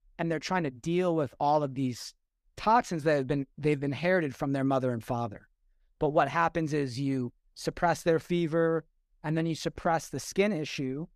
and they're trying to deal with all of these toxins that have been they've inherited from their mother and father. But what happens is you suppress their fever, and then you suppress the skin issue